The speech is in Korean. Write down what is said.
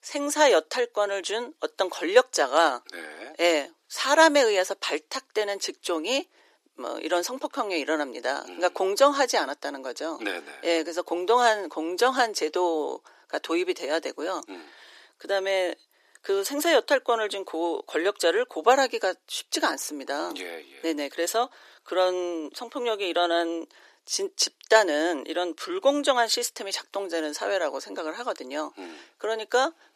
생사 여탈권을 준 어떤 권력자가, 네. 예, 사람에 의해서 발탁되는 직종이, 뭐, 이런 성폭행에 일어납니다. 그러니까 음. 공정하지 않았다는 거죠. 네네. 예, 그래서 공동한, 공정한 제도, 도입이 돼야 되고요. 음. 그다음에 그 생사 여탈권을 쥔고 권력자를 고발하기가 쉽지가 않습니다. 예, 예. 네네. 그래서 그런 성폭력이 일어난 진, 집단은 이런 불공정한 시스템이 작동되는 사회라고 생각을 하거든요. 음. 그러니까